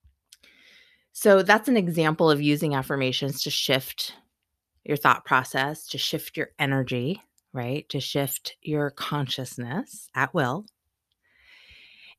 So that's an example of using affirmations to shift your thought process, to shift your energy, right? To shift your consciousness at will.